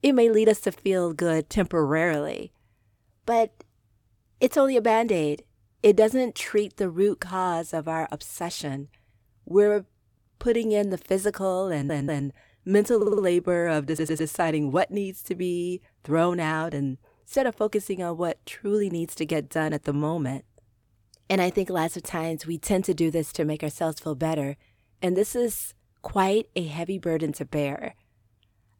it may lead us to feel good temporarily. But it's only a band aid. It doesn't treat the root cause of our obsession. We're putting in the physical and mental labor of deciding what needs to be thrown out and instead of focusing on what truly needs to get done at the moment. And I think lots of times we tend to do this to make ourselves feel better. And this is quite a heavy burden to bear.